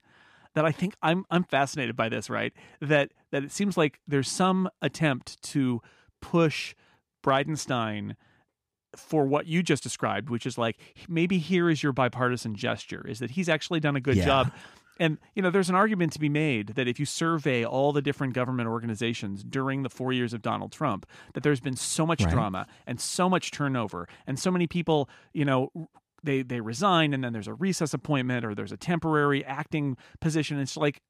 that i think i'm i'm fascinated by this right that that it seems like there's some attempt to push brightenstein for what you just described which is like maybe here is your bipartisan gesture is that he's actually done a good yeah. job and you know there's an argument to be made that if you survey all the different government organizations during the 4 years of donald trump that there's been so much right. drama and so much turnover and so many people you know they, they resign and then there's a recess appointment or there's a temporary acting position it's like